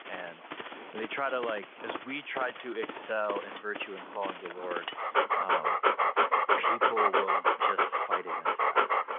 And and they try to like as we try to excel in virtue and following the Lord, um people will just fight against that.